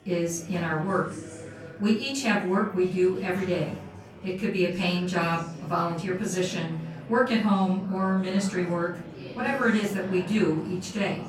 is in our work. We each have work we do every day. It could be a paying job, a volunteer position, work at home, or ministry work, whatever it is that we do each day.